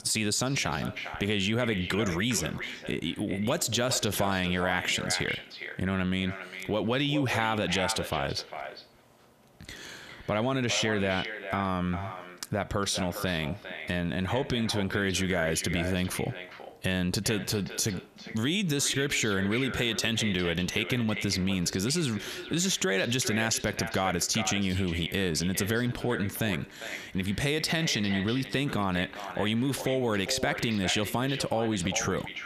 see the sunshine because you have a good reason what's justifying your actions here you know what i mean what, what do you have that justifies but i wanted to share that um, that personal thing and, and hoping to encourage you guys to be thankful and to, to, to, to read this scripture and really pay attention to it and take in what this means because this is this is straight up just an aspect of God. It's teaching you who He is and it's a very important thing. And if you pay attention and you really think on it or you move forward expecting this, you'll find it to always be true.